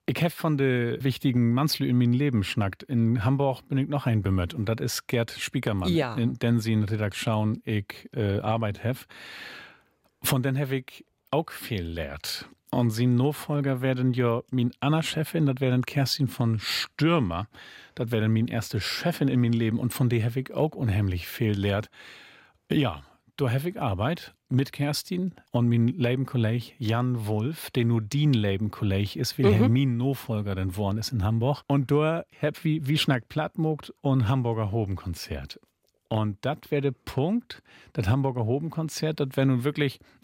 Ich hef von der wichtigen manslü in mein Leben schnackt. In Hamburg bin ich noch ein bemüht und das ist Gerd Spiekermann, ja. denn sie in Redakt schauen, ich äh, Arbeit hef. Von den hef ich auch viel lehrt und sie Nofolger werden ja mein Anna Chefin, das werden Kerstin von Stürmer, das werden meine erste Chefin in meinem Leben und von der habe ich auch unheimlich viel lehrt Ja, du habe ich Arbeit mit Kerstin und mein Leben Jan Wolf, der nur dein Leben ist, ist, wie mein mhm. Nofolger denn worden ist in Hamburg und du habe ich, wie wie Plattmogt und Hamburger Hoben-Konzert. Und das wäre der Punkt, das Hamburger Hoben-Konzert. Das wäre nun wirklich,